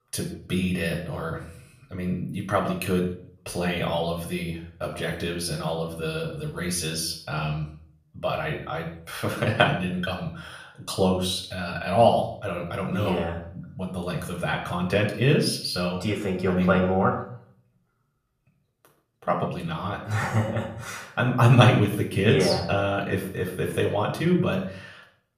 to beat it or I mean, you probably could play all of the objectives and all of the the races. Um but i I, I didn't come close uh, at all i don't i don't know yeah. what the length of that content is so do you think you'll I mean, play more probably not I'm, i might with the kids yeah. uh, if, if, if they want to but